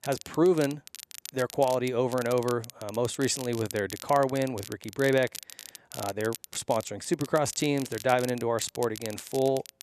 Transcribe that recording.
has proven their quality over and over, uh, most recently with their Dakar win with Ricky Brabeck. Uh, they're sponsoring supercross teams, they're diving into our sport again full.